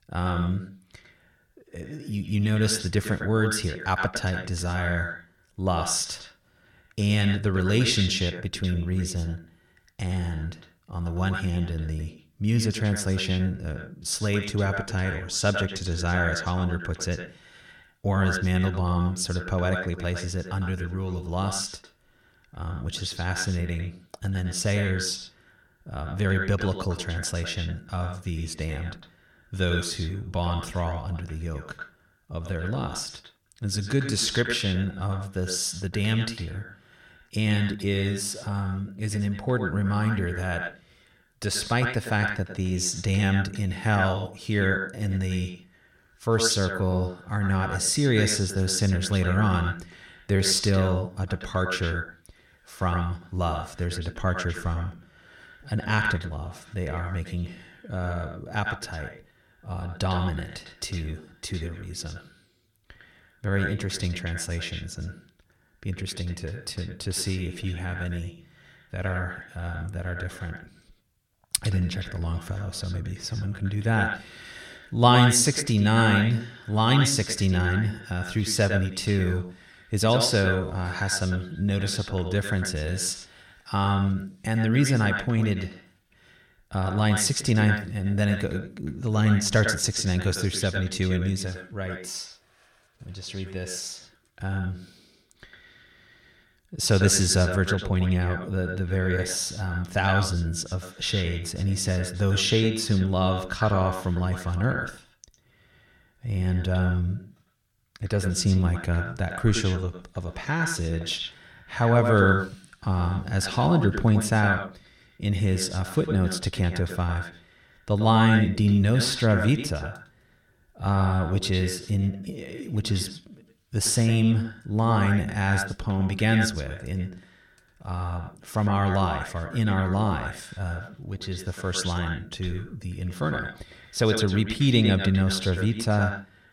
Um, you, you notice the different words here appetite, desire, lust, and the relationship between reason and, on the one hand, in the Musa translation, uh, slave to appetite or subject to desire, as Hollander puts it, or as Mandelbaum sort of poetically places it, under the rule of lust. Um, which is fascinating. And then Sayer's uh, very biblical translation of these damned, those who bond thrall under the yoke of their lust. is a good description of this the damned here and is, um, is an important reminder that despite the fact that these damned in hell here in the first circle are not as serious as those sinners later on, there's still a departure, from love, there's a departure from an act of love. They are making uh, appetite uh, dominant to to their reason. Very interesting translations, and be interesting to to to see if you have any that are um, that are different. I didn't check the Longfellow, so maybe someone can do that. Line sixty nine, line sixty nine uh, through seventy two. Is also uh, has some noticeable differences, um, and the reason I pointed uh, line sixty nine, and then it go, the line starts at sixty nine, goes through seventy two, and Musa writes. Let me just read this. Um, so this is uh, Virgil pointing out the the various um, thousands of shades, and he says those shades whom love cut off from life on earth, and. Um, it doesn't seem like uh, that crucial of a, of a passage. However, um, as Hollander points out in his uh, footnotes to Canto 5, the line, De Nostra Vita, uh, which, is in, which is the same line as the poem begins with, in, uh, from our life, or in our life, uh, which is the first line to the Inferno. So it's a repeating of De Nostra Vita